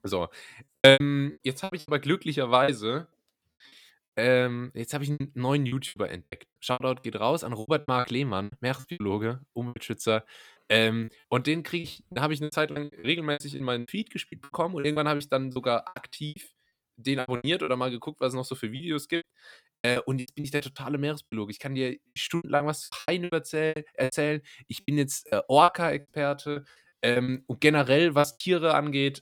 So. Ähm, jetzt habe ich aber glücklicherweise. Jetzt habe ich einen neuen YouTuber entdeckt. Shoutout geht raus an Robert Mark Lehmann, Meeresbiologe, Umweltschützer. Und den kriege ich, da habe ich eine Zeit lang regelmäßig in meinen Feed gespielt bekommen und irgendwann habe ich dann sogar aktiv den abonniert oder mal geguckt, was es noch so für Videos gibt. Und jetzt bin ich der totale Meeresbiologe. Ich kann dir stundenlang was zu Hain überzähl- erzählen. Ich bin jetzt Orca-Experte. Ähm, und generell, was Tiere angeht,